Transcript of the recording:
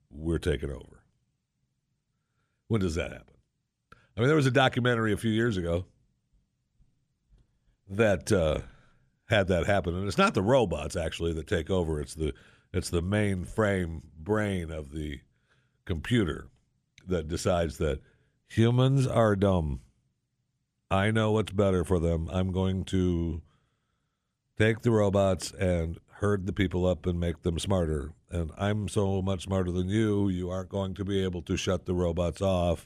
we're taking over. When does that happen? I mean, there was a documentary a few years ago that uh, had that happen, and it's not the robots actually that take over. It's the it's the mainframe brain of the computer that decides that humans are dumb. I know what's better for them. I'm going to. Take the robots and herd the people up and make them smarter. And I'm so much smarter than you. You aren't going to be able to shut the robots off.